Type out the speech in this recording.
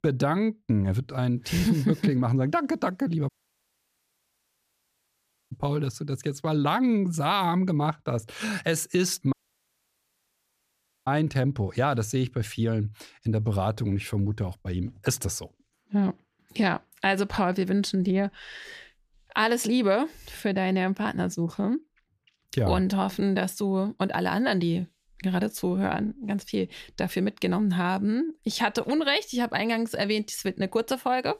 bedanken. Er wird einen tiefen Glückwinkel machen sagen, danke, danke, lieber Paul, dass du das jetzt mal langsam gemacht hast. Es ist mein Tempo. Ja, das sehe ich bei vielen in der Beratung und ich vermute auch bei ihm, ist das so. Ja. ja, also Paul, wir wünschen dir alles Liebe für deine Partnersuche ja. und hoffen, dass du und alle anderen, die gerade zuhören, ganz viel dafür mitgenommen haben. Ich hatte Unrecht, ich habe eingangs erwähnt, es wird eine kurze Folge,